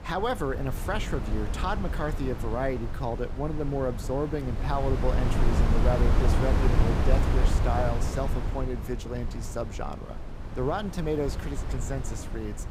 However, in a fresh review, Todd McCarthy of Variety called it one of the more absorbing and palatable entries in the rather disreputable Death Wish style self appointed vigilante subgenre. The Rotten Tomatoes critic's consensus reads